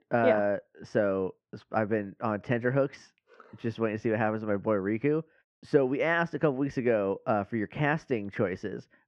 Uh, yeah. so I've been on tender hooks, just waiting to see what happens with my boy Riku. So we asked a couple weeks ago uh, for your casting choices.